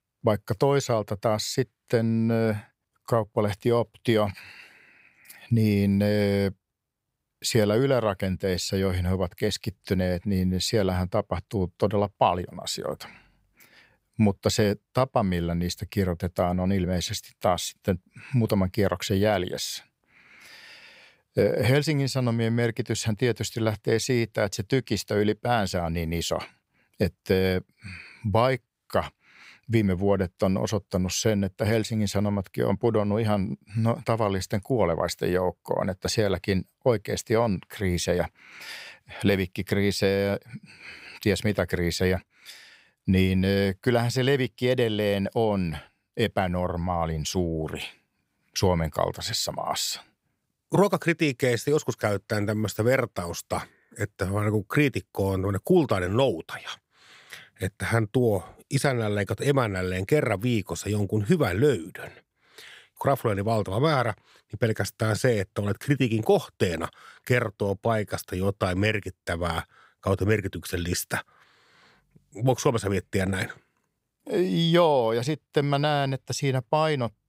vaikka toisaalta taas sitten kauppalehtioptio, niin siellä ylärakenteissa, joihin he ovat keskittyneet, niin siellähän tapahtuu todella paljon asioita mutta se tapa, millä niistä kirjoitetaan, on ilmeisesti taas sitten muutaman kierroksen jäljessä. Helsingin Sanomien merkityshän tietysti lähtee siitä, että se tykistä ylipäänsä on niin iso, että vaikka viime vuodet on osoittanut sen, että Helsingin Sanomatkin on pudonnut ihan no, tavallisten kuolevaisten joukkoon, että sielläkin oikeasti on kriisejä, levikkikriisejä, ties mitä kriisejä – niin kyllähän se levikki edelleen on epänormaalin suuri Suomen kaltaisessa maassa. Ruokakritiikkeistä joskus käyttää tämmöistä vertausta, että vaikka kriitikko on kultainen noutaja, että hän tuo isännälleen tai emännälleen kerran viikossa jonkun hyvän löydön. Krafloja oli valtava määrä, niin pelkästään se, että olet kritiikin kohteena, kertoo paikasta jotain merkittävää kautta merkityksellistä Voiko Suomessa miettiä näin? Joo, ja sitten mä näen, että siinä